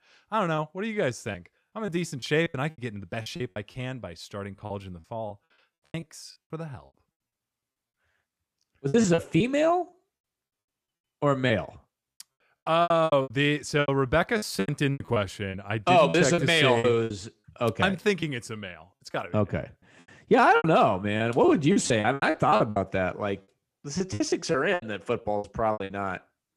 I don't know. What do you guys think? I'm in decent shape, and I could get in the best shape I can by starting college in the fall. Thanks for the help this this a female or a male oh the so Rebecca sent in the question I didn't oh this is a male who's okay I'm thinking it's a male it's got to be okay good. yeah I don't know man what would you say I mean I've thought about that like the statistics are in that football is probably not